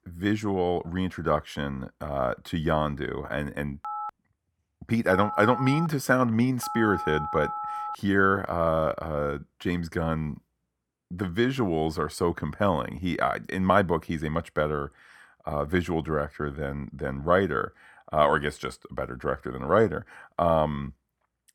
visual reintroduction uh to Yandu and and Pete, I don't, I don't mean to sound mean spirited, but here, uh, uh, James Gunn, the visuals are so compelling. He, I, in my book, he's a much better uh, visual director than than writer, uh, or I guess just a better director than a writer. Um,